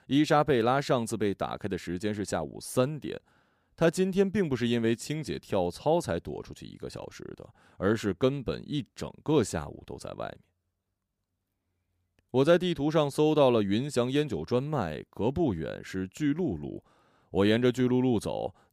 伊莎贝拉上次被打开的时间是下午三点。他今天并不是因为清姐跳操才躲出去一个小时的，而是根本一整个下午都在外面。我在地图上搜到了云翔烟酒专卖，隔不远是巨鹿路。我沿着巨鹿路走